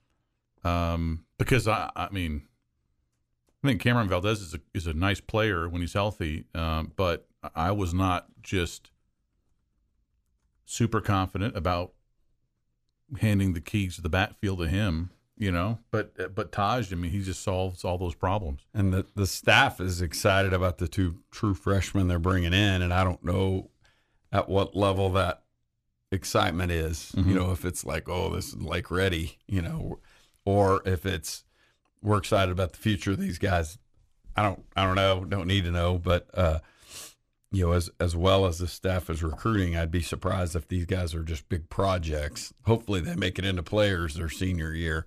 Um, because I, I mean I think Cameron Valdez is a is a nice player when he's healthy, uh, but I was not just super confident about handing the keys to the bat field to him, you know, but, but Taj, I mean, he just solves all those problems. And the, the staff is excited about the two true freshmen they're bringing in. And I don't know at what level that excitement is, mm-hmm. you know, if it's like, Oh, this is like ready, you know, or if it's, we're excited about the future of these guys. I don't, I don't know. Don't need to know, but, uh, you know, as as well as the staff is recruiting i'd be surprised if these guys are just big projects hopefully they make it into players their senior year